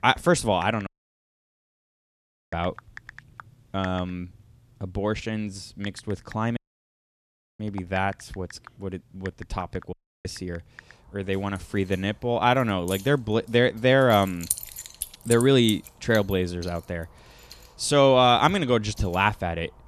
uh, I, first of all, I don't know about. Um. Abortions mixed with climate maybe that's what's what it what the topic will this year, or they want to free the nipple. I don't know. Like they're they're they're um they're really trailblazers out there. So uh, I'm gonna go just to laugh at it.